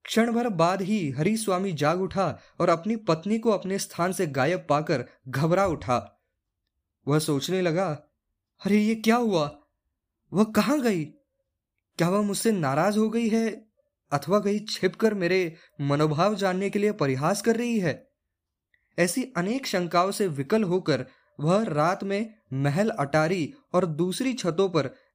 क्षण भर बाद ही हरि स्वामी जाग उठा और अपनी पत्नी को अपने स्थान से गायब पाकर घबरा उठा वह सोचने लगा अरे ये क्या हुआ वह कहां गई क्या वह मुझसे नाराज हो गई है अथवा कहीं छिप कर मेरे मनोभाव जानने के लिए परिहास कर रही है ऐसी अनेक शंकाओं से विकल होकर वह रात में महल अटारी और दूसरी छतों पर